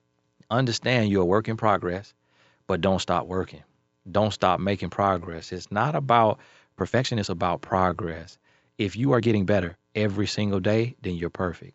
Understand you're a work in progress, but don't stop working. Don't stop making progress. It's not about perfection, it's about progress. If you are getting better every single day, then you're